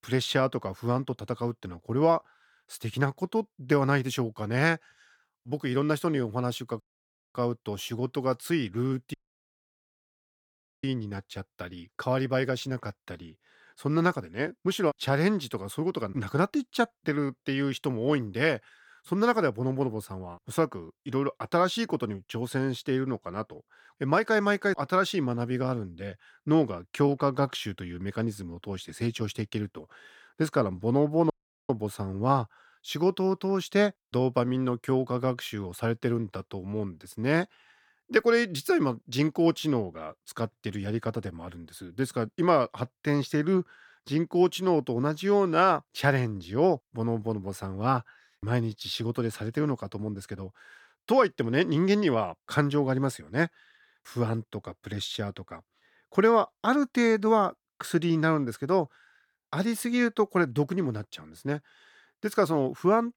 プレッシャーとか不安と戦うっていうのはこれは素敵なことではないでしょうかね。僕いろんな人にお話を伺うと仕事がついルーティーンになっちゃったり代わり映えがしなかったり。そんな中でね、むしろチャレンジとかそういうことがなくなっていっちゃってるっていう人も多いんで、そんな中ではボノボノボさんは、おそらくいろいろ新しいことに挑戦しているのかなと。毎回毎回新しい学びがあるんで、脳が強化学習というメカニズムを通して成長していけると。ですから、ボノボノボさんは、仕事を通してドーパミンの強化学習をされてるんだと思うんですね。で、これ実は今、人工知能が使っているやり方でもあるんです。ですから、今発展している、人工知能と同じようなチャレンジをボノボノボさんは毎日仕事でされているのかと思うんですけどとはいってもね人間には感情がありますよね不安とかプレッシャーとかこれはある程度は薬になるんですけどありすぎるとこれ毒にもなっちゃうんですね。ですからその不安